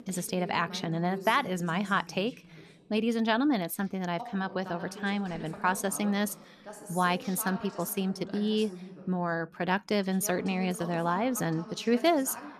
is a state of action. And that is my hot take. Ladies and gentlemen, it's something that I've come up with over time when I've been processing this. Why can some people seem to be more productive in certain areas of their lives? And the truth is,